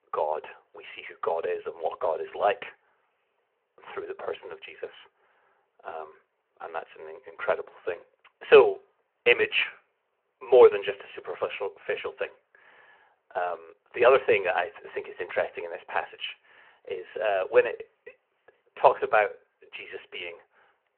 God, we see who God is and what God is like through the person of Jesus. Um, and that's an incredible thing. So, image more than just a superficial facial thing. Um, the other thing that I th- think is interesting in this passage is uh, when it talks about Jesus being